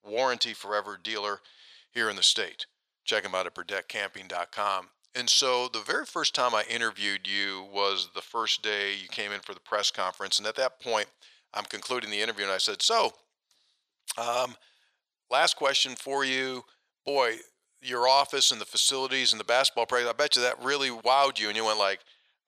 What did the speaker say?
warranty forever dealer here in the state. Check them out at burdettcamping.com. And so the very first time I interviewed you was the first day you came in for the press conference. And at that point, I'm concluding the interview and I said, So, um, last question for you. Boy, your office and the facilities and the basketball practice—I bet you that really wowed you, and you went like,